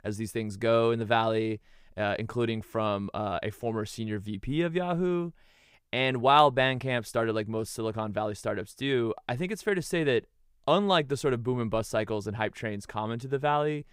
as these things go in the Valley, uh, including from uh, a former senior VP of Yahoo. And while Bandcamp started like most Silicon Valley startups do, I think it's fair to say that, unlike the sort of boom and bust cycles and hype trains common to the Valley,